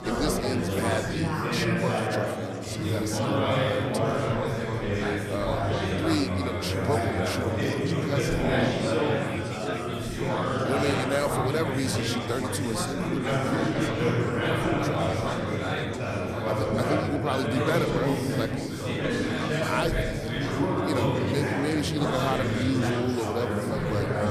if this ends badly, she works with your family, so you got to see her all the damn time. Um, three, you know she broke up with you and dated your cousin. You know what I mean? And now for whatever reason, she's 32 and single with no kids, working on a food truck. I think I think you can probably do better, bro. Like. I, you know, maybe she's looking hotter than usual or whatever the fuck. But,